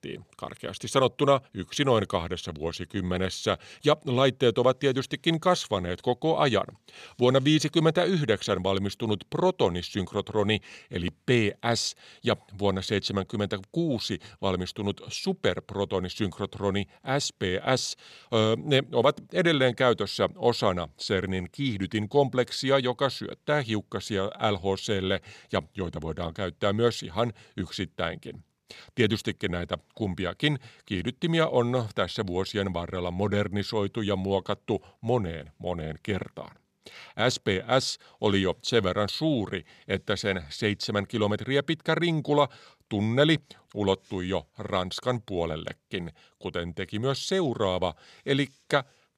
Karkeasti sanottuna yksi noin kahdessa vuosikymmenessä ja laitteet ovat tietystikin kasvaneet koko ajan. Vuonna 1959 valmistunut protonisynkrotroni eli PS ja vuonna 1976 valmistunut onnistunut superprotonisynkrotroni SPS. Ne ovat edelleen käytössä osana CERNin kiihdytin kompleksia, joka syöttää hiukkasia LHClle ja joita voidaan käyttää myös ihan yksittäinkin. Tietystikin näitä kumpiakin kiihdyttimiä on tässä vuosien varrella modernisoitu ja muokattu moneen moneen kertaan. SPS oli jo sen verran suuri, että sen seitsemän kilometriä pitkä rinkula tunneli ulottui jo Ranskan puolellekin, kuten teki myös seuraava, eli